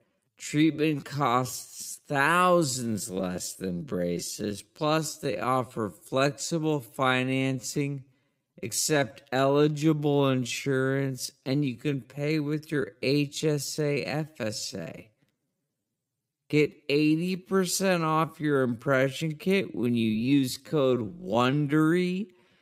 treatment costs thousands less than braces plus they offer flexible financing accept eligible insurance and you can pay with your hsa fsa Get 80% off your impression kit when you use code WONDERY